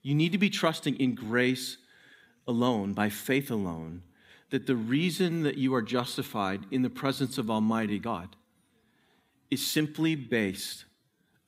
You need to be trusting in grace alone, by faith alone, that the reason that you are justified in the presence of Almighty God is simply based